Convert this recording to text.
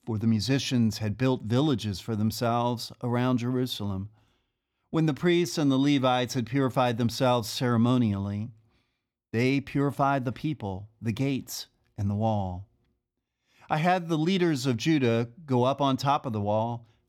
for the musicians had built villages for themselves around jerusalem when the priests and the levites had purified themselves ceremonially they purified the people the gates and the wall i had the leaders of judah go up on top of the wall